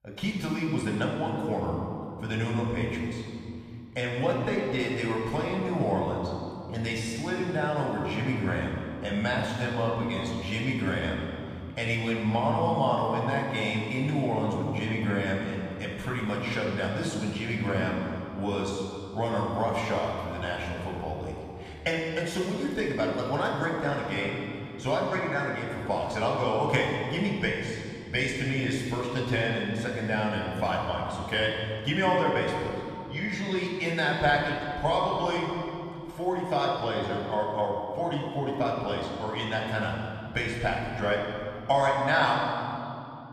Akib Talib was the number one corner for the New England Patriots, and what they did, they were playing New Orleans. And they slid him down over Jimmy Graham and matched him up against Jimmy Graham. And he went mano a mano in that game in New Orleans with Jimmy Graham and, and pretty much shut him down. This is when Jimmy Graham was running roughshod through the National Football League. And, and so when you think about it, like when I break down a game, so I'm breaking down a game for Fox and I'll go, okay, give me base. Base to me is first and 10 and second down and five minus, okay? Give me all their base plays. Usually in that package, probably. Forty-five plays are, are, are 40, 45 plays are in that kind of base package, right? All right, now